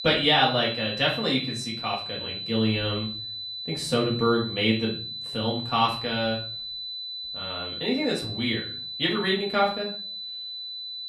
But yeah, like uh, definitely you could see Kafka and like Gilliam. I think Soderbergh made the film Kafka. Um, anything that's weird. You ever read any Kafka? Uh,